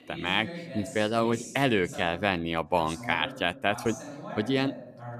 meg, mint például, hogy elő kell venni a bankkártyát, tehát, hogy, hogy ilyen